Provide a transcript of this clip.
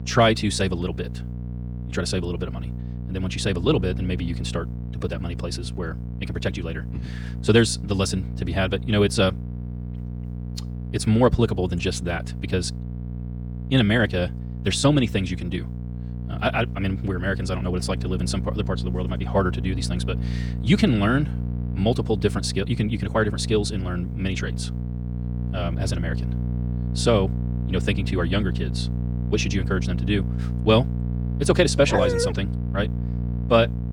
try to save a little bit. You try to save a little bit of money and then once you save a little bit then maybe you can start to put that money places where it can protect you later mm-hmm. so there's the lesson to be had but you know it's uh it's more applicable than just that because in america there's so many things you can do uh, i i i mean we're americans i don't know what it's like to live in some par- other parts of the world it might be harder to do these things but you can learn multiple different skill you can you can acquire different skills and learn many trades um, as an american so you know thinking to our younger kids what should you encourage them to do well it's okay to specialize in something right but